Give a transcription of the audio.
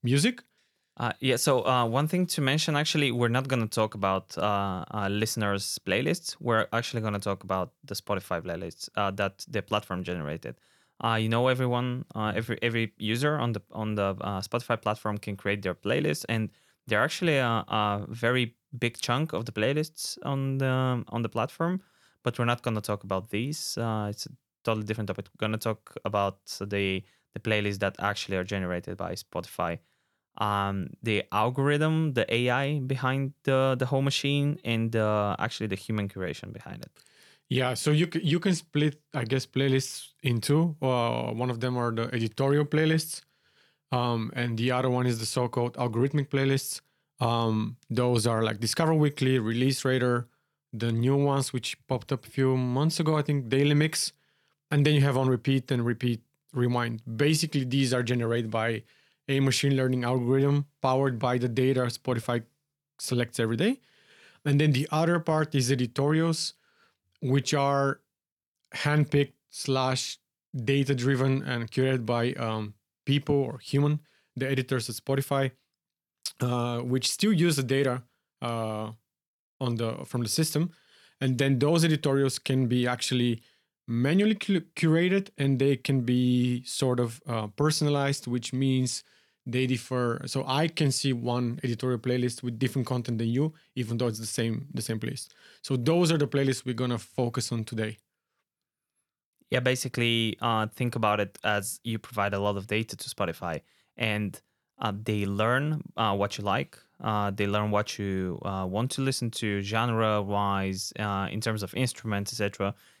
music. Uh, yeah. So uh, one thing to mention, actually, we're not gonna talk about uh, uh, listeners' playlists. We're actually gonna talk about the Spotify playlists uh, that the platform generated. Uh, you know, everyone, uh, every every user on the on the uh, Spotify platform can create their playlist, and they're actually a uh, uh, very big chunk of the playlists on the on the platform but we're not gonna talk about these uh, it's a totally different topic we're gonna talk about the the playlists that actually are generated by Spotify um, the algorithm the AI behind the, the whole machine and uh, actually the human curation behind it yeah so you c- you can split I guess playlists in two uh, one of them are the editorial playlists um, and the other one is the so-called algorithmic playlists um, those are like Discover Weekly, Release Rater, the new ones which popped up a few months ago, I think Daily Mix. And then you have on repeat and repeat rewind. Basically, these are generated by a machine learning algorithm powered by the data Spotify selects every day. And then the other part is editorials, which are handpicked slash data driven and curated by um, people or human, the editors at Spotify. Uh, which still use the data uh, on the, from the system and then those editorials can be actually manually cu- curated and they can be sort of uh, personalized which means they differ so i can see one editorial playlist with different content than you even though it's the same the same place so those are the playlists we're going to focus on today yeah basically uh, think about it as you provide a lot of data to spotify and uh, they, learn, uh, what you like. uh, they learn what you like. They learn what you want to listen to, genre-wise, uh, in terms of instruments, etc.